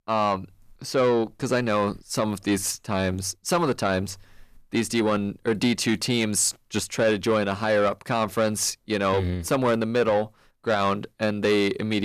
so, because I know some of these times, some of the times, these D1 or D2 teams just try to join a higher up conference, you know, mm-hmm. somewhere in the middle ground, and they